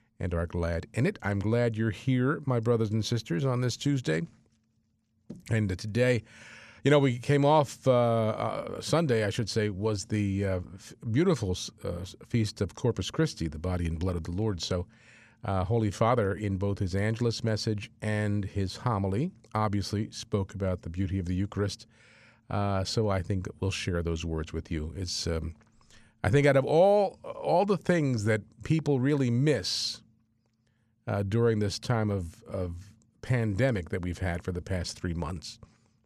and are glad in it. I'm glad you're here, my brothers and sisters, on this Tuesday. And uh, today, you know, we came off uh, uh, Sunday. I should say was the uh, f- beautiful uh, feast of Corpus Christi, the Body and Blood of the Lord. So, uh, Holy Father, in both His Angelus message and His homily, obviously spoke about the beauty of the Eucharist. Uh, so, I think we'll share those words with you. It's, um, I think, out of all all the things that people really miss uh, during this time of, of pandemic that we've had for the past three months.